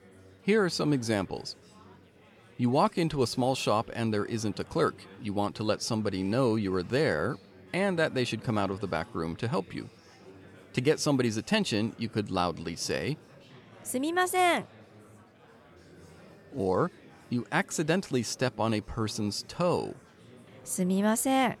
Here are some examples: You walk into a small shop and there isn't a clerk. You want to let somebody know you are there and that they should come out of the back room to help you. To get somebody's attention, you could loudly say "すみません." Or you accidentally step on a person's toe, "すみません."